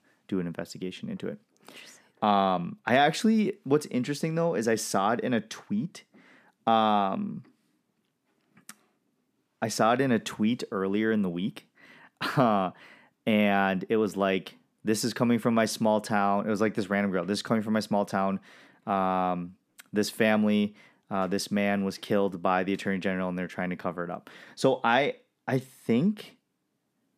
do an investigation into it interesting. Um, i actually what's interesting though is i saw it in a tweet um, i saw it in a tweet earlier in the week uh, and it was like this is coming from my small town it was like this random girl this is coming from my small town um, this family uh, this man was killed by the attorney general and they're trying to cover it up so i i think